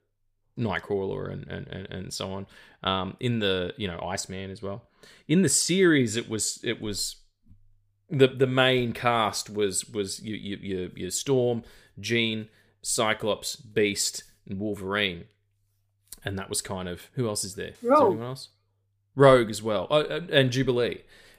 uh Nightcrawler and and and, and so on. Um, in the you know, Iceman as well. In the series, it was it was. The, the main cast was was your you, you, you storm, Gene, Cyclops, Beast, and Wolverine, and that was kind of who else is there? Rogue. Is there anyone else? Rogue as well, oh, and Jubilee.